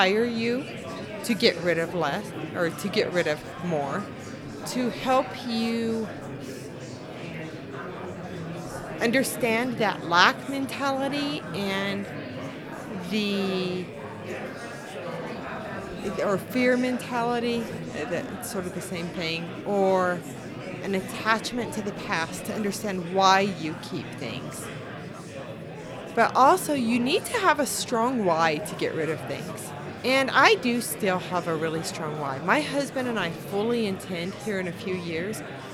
you to get rid of less or to get rid of more to help you understand that lack mentality and the or fear mentality that it's sort of the same thing or an attachment to the past to understand why you keep things but also, you need to have a strong why to get rid of things. And I do still have a really strong why. My husband and I fully intend here in a few years